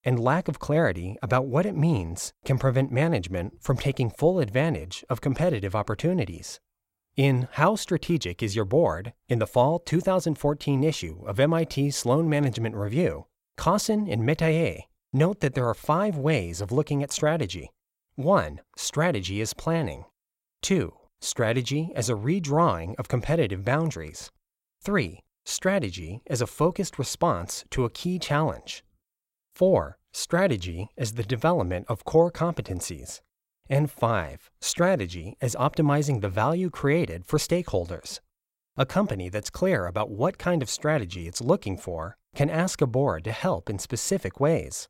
And lack of clarity about what it means can prevent management from taking full advantage of competitive opportunities. In how strategic is your board? In the fall 2014 issue of MIT Sloan Management Review, Cosson and Metayer note that there are five ways of looking at strategy: one, strategy is planning; two, strategy as a redrawing of competitive boundaries; three, strategy as a focused response to a key challenge four strategy is the development of core competencies and five strategy is optimizing the value created for stakeholders a company that's clear about what kind of strategy it's looking for can ask a board to help in specific ways